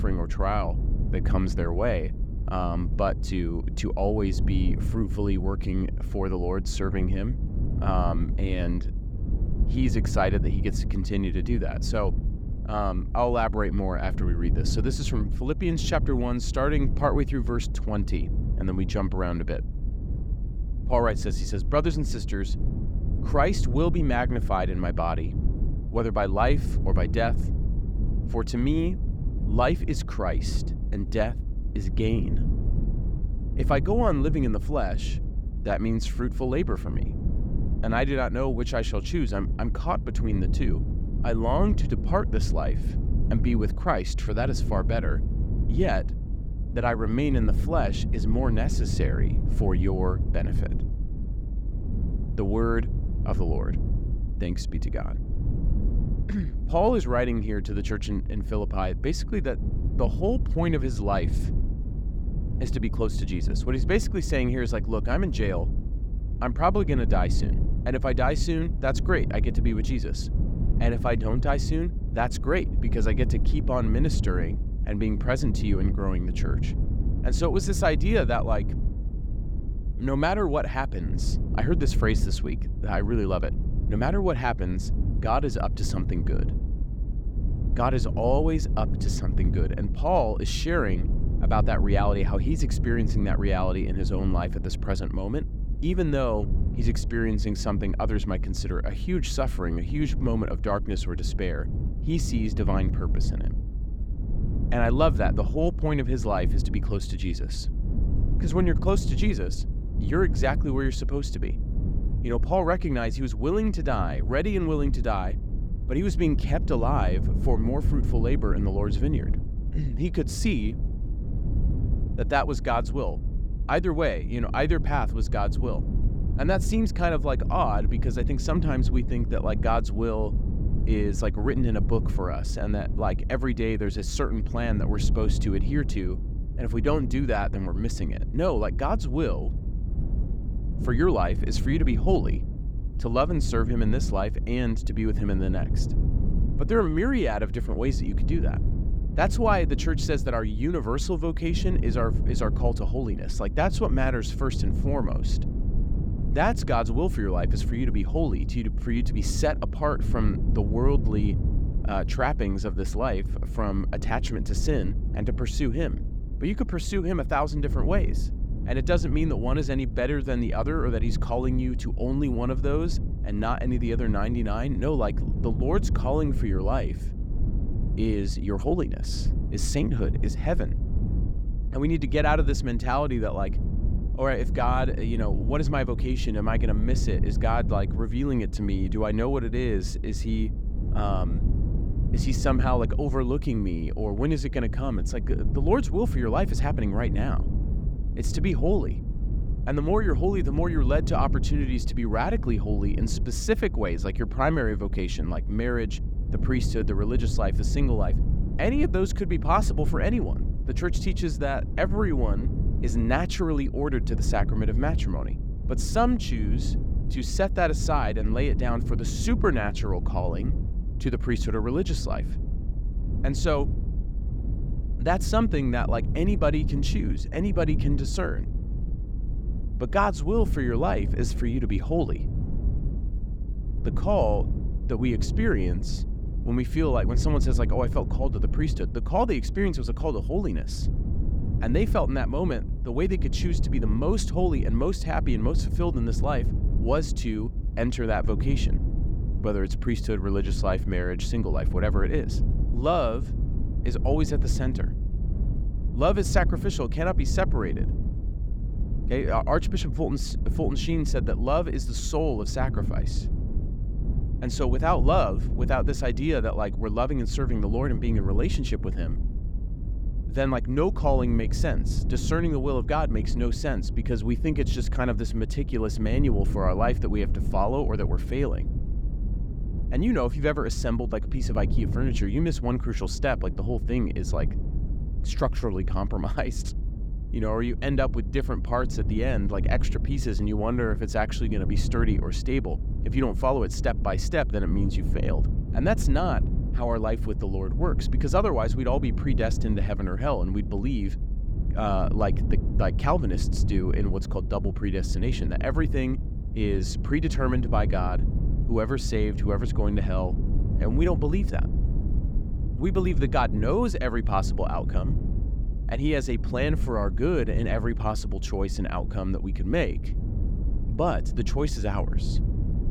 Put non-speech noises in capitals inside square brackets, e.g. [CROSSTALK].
or trial that comes their way, um, but to, to always be fruitfully working for the Lord, serving Him. Um, and He's excited that He gets to continue to do that. So um, I'll elaborate more after we read this. So this is from Philippians chapter 1, starting partway through verse 20, and then we jump around a bit. Paul writes this He says, Brothers and sisters, Christ will be magnified in my body. Whether by life or by death. For to me, life is Christ, and death is gain. If I go on living in the flesh, that means fruitful labor for me. And I do not know which I shall choose. I'm, I'm caught between the two. I long to depart this life and be with Christ, for that is far better. Yet, that I remain in the flesh is more necessary for your benefit. The Word of the Lord. Thanks be to God. [CLEARS THROAT] Paul is writing here to the church in, in Philippi basically that the whole point of his life is to be close to Jesus what he's basically saying here is like look I'm in jail I'm probably going to die soon and if I die soon that's great I get to be with Jesus and if I don't die soon that's great because I get to keep on ministering and being present to you and growing the church and so it was this idea that like no matter what happens I heard this phrase this week that I really love it no matter what happens God is up to something good. God is always up to something good. And Paul is sharing about that reality, how he's experiencing that reality in his own life at this present moment. Even though he's experiencing something others might consider a huge suffering, a huge moment of darkness or despair, he sees divine purpose in it. And I love that. The whole point of his life is to be close to Jesus. Because when you're close to Jesus, you're exactly where you're supposed to be. You know Paul recognized he was willing to die ready and willing to die but he was being kept alive for more fruitful labor in the Lord's vineyard [CLEARS THROAT] he could see that that was God's will either way you know either path was God's will and that seems kind of like odd because i think sometimes we think that like God's will is like written in a book for us and that like every day there's a certain plan that we're supposed to adhere to and if we don't do that then we're missing it no like God's will for your life is for you to be holy to love and serve him in this life and to be with him in the next but there are a myriad of different ways that you could do that that's why the church says that our universal vocation is our is our call to holiness like that's what matters first and foremost that's god's will for your life is for you to be holy to for you to be set apart from the worldly uh, trappings of this life from attachment to sin and to pursue him but you could pursue him a thousand different ways and it doesn't mean that one is any better than the other or that he's calling you to only one of those and not any of the other 99 no like the lord's calling for your life is your holiness is sainthood is heaven and we need to get out of this mentality that like all right if god you know what is my vocation am i going to miss it is god like revealing it to me do i know what it is is he um is he somehow like overlooking me or when is it going to come it's like the lord's will for your life is happening right now it's to be holy. And the more you're holy, the more you're led to opportunities to be radically holy in specific ways, like your primary vocation, like marriage, the priesthood, the religious life, the single life. Any of those could be possible for anyone. The church teaches that everyone is naturally ordered to the sacrament of matrimony. But some choose to set that aside and lay it down for the supernatural calling to the priesthood or religious life. And so, that's something that like anybody can choose, anybody can discern. But God's will for your life is for you to be holy. The call that we experience when we feel like when someone says like, oh I felt called to the priesthood, the call they experienced was a call to holiness. and they felt in that moment the way they could choose to be the most holy and most happy and most fulfilled in this life was to enter that vocation, whether it's priesthood, religious life, marriage, single life, whatever it is. love, is always at the center love is sacrificial it cannot be separated okay? archbishop fulton, fulton sheen said that love is the soul of sacrifice and so without love without this idea that like we're loving and serving the lord and being in relationship with him then like no calling makes sense discerning the will of god makes no sense because we think it's just kind of this meticulous manual for our life that we have to follow or that we're failing. And, you know, if you've ever assembled like a piece of Ikea furniture, you miss one crucial step. Like the whole thing is like structurally compromised, you know, or you end up with different parts at the end, like extra pieces. And you wonder if it's actually going to be sturdy or stable. If you don't follow it step by step, then it means you failed. And that's not how our life with the Lord works, because otherwise we'd all be predestined to heaven or hell. And we'd believe uh, like the like Calvinists do in what's called double predestination, that everything is predetermined by God. Whoever's saved, whoever's going to hell. And we don't believe that. We believe that God knows every possible outcome and he has a plan for our good in every possible choice and outcome that we could make. But the choice is ours.